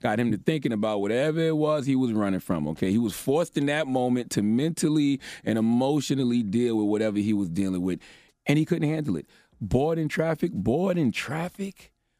got him to thinking about whatever it was he was running from, okay? He was forced in that moment to mentally and emotionally deal with whatever he was dealing with, and he couldn't handle it. Bored in traffic? Bored in traffic?